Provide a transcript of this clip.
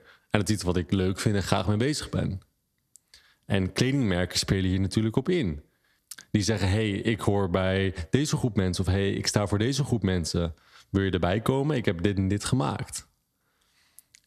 En dat is iets wat ik leuk vind en graag mee bezig ben. En kledingmerken spelen hier natuurlijk op in die zeggen, hey, ik hoor bij deze groep mensen... of hey, ik sta voor deze groep mensen. Wil je erbij komen? Ik heb dit en dit gemaakt.